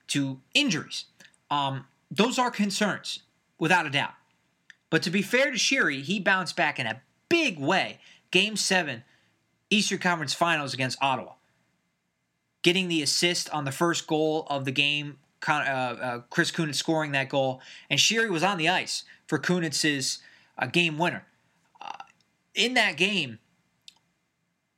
to injuries. Um, those are concerns, without a doubt. But to be fair to Sheary, he bounced back in a big way. Game seven, Eastern Conference Finals against Ottawa. Getting the assist on the first goal of the game, Chris Kunitz scoring that goal. And Sheary was on the ice for Kunitz's game winner. In that game,